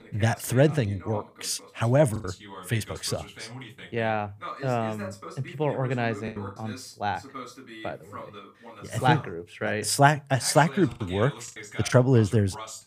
that thread thing works. However, Facebook sucks. Yeah, um, and people are organizing on Slack, by the way. Yeah, Slack groups, right? Slack uh, Slack groups work. The trouble is, there's